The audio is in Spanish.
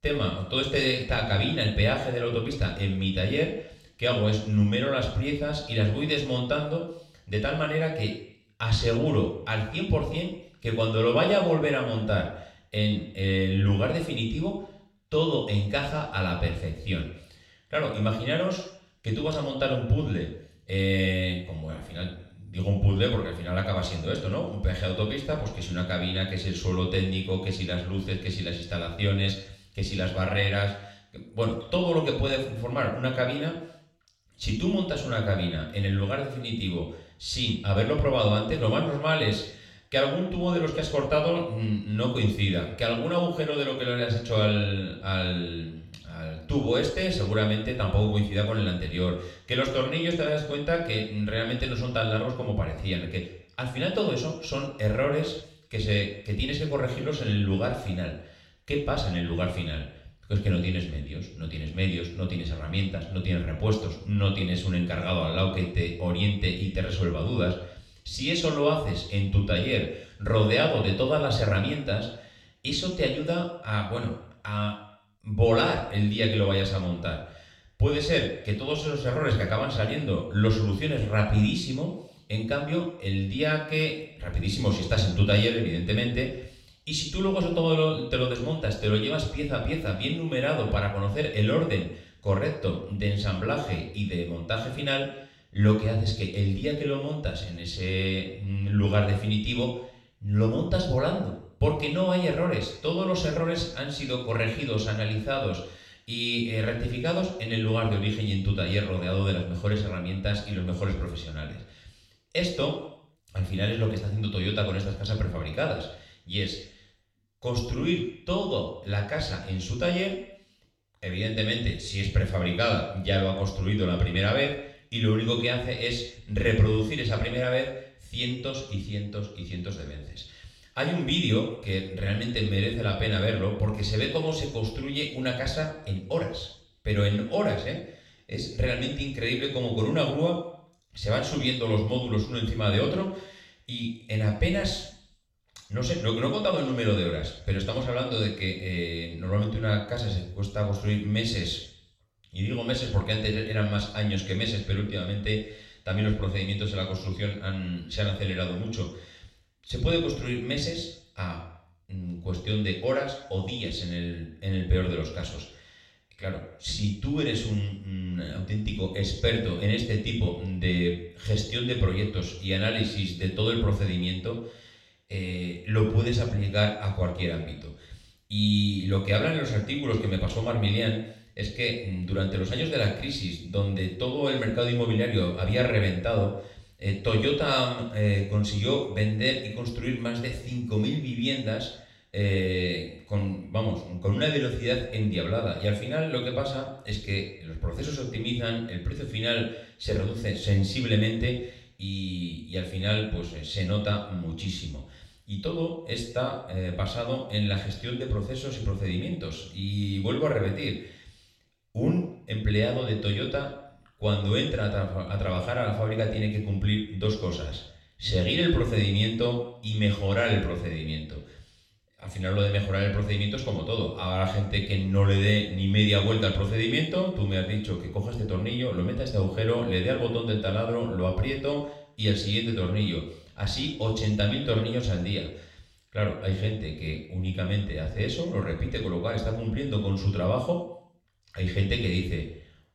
toda este, esta cabina, el peaje de la autopista en mi taller, qué hago es número las piezas y las voy desmontando de tal manera que aseguro al 100% que cuando lo vaya a volver a montar en el lugar definitivo todo encaja a la perfección. Claro, imaginaros que tú vas a montar un puzzle, eh, como al final digo un puzzle porque al final acaba siendo esto, ¿no? Un peje de autopista, pues que si una cabina, que si el suelo técnico, que si las luces, que si las instalaciones, que si las barreras, que, bueno, todo lo que puede formar una cabina. Si tú montas una cabina en el lugar definitivo sin haberlo probado antes, lo más normal es que algún tubo de los que has cortado no coincida. Que algún agujero de lo que le has hecho al, al, al tubo este seguramente tampoco coincida con el anterior. Que los tornillos te das cuenta que realmente no son tan largos como parecían. Que al final todo eso son errores que, se, que tienes que corregirlos en el lugar final. ¿Qué pasa en el lugar final? Es que no tienes medios, no tienes medios, no tienes herramientas, no tienes repuestos, no tienes un encargado al lado que te oriente y te resuelva dudas. Si eso lo haces en tu taller, rodeado de todas las herramientas, eso te ayuda a bueno a volar el día que lo vayas a montar. Puede ser que todos esos errores que acaban saliendo los soluciones rapidísimo. En cambio, el día que rapidísimo si estás en tu taller, evidentemente. Y si tú luego eso todo te lo desmontas, te lo llevas pieza a pieza, bien numerado para conocer el orden correcto de ensamblaje y de montaje final, lo que hace es que el día que lo montas en ese lugar definitivo, lo montas volando, porque no hay errores. Todos los errores han sido corregidos, analizados y eh, rectificados en el lugar de origen y en tu taller rodeado de las mejores herramientas y los mejores profesionales. Esto... Al final es lo que está haciendo Toyota con estas casas prefabricadas. Y es construir toda la casa en su taller. Evidentemente, si es prefabricada, ya lo ha construido la primera vez. Y lo único que hace es reproducir esa primera vez cientos y cientos y cientos de veces. Hay un vídeo que realmente merece la pena verlo porque se ve cómo se construye una casa en horas. Pero en horas, ¿eh? Es realmente increíble como con una grúa. Se van subiendo los módulos uno encima de otro, y en apenas. No sé, no, no he contado el número de horas, pero estamos hablando de que eh, normalmente una casa se cuesta construir meses, y digo meses porque antes eran más años que meses, pero últimamente también los procedimientos en la construcción han, se han acelerado mucho. Se puede construir meses a mm, cuestión de horas o días en el, en el peor de los casos. Claro, si tú eres un auténtico experto en este tipo de gestión de proyectos y análisis de todo el procedimiento, eh, lo puedes aplicar a cualquier ámbito. Y lo que hablan en los artículos que me pasó Marmilián es que durante los años de la crisis, donde todo el mercado inmobiliario había reventado, eh, Toyota eh, consiguió vender y construir más de 5.000 viviendas eh, con vamos, con una velocidad endiablada. Y al final, lo que pasa es que los procesos se optimizan, el precio final se reduce sensiblemente, y, y al final, pues eh, se nota muchísimo. Y todo está eh, basado en la gestión de procesos y procedimientos. Y vuelvo a repetir: un empleado de Toyota, cuando entra a, trafa- a trabajar a la fábrica, tiene que cumplir dos cosas: seguir el procedimiento y mejorar el procedimiento. Al final lo de mejorar el procedimiento es como todo, ahora gente que no le dé ni media vuelta al procedimiento, tú me has dicho que coja este tornillo, lo meta en este agujero, le dé al botón del taladro, lo aprieto y el siguiente tornillo. Así 80.000 tornillos al día. Claro, hay gente que únicamente hace eso, lo repite, coloca, está cumpliendo con su trabajo. Hay gente que dice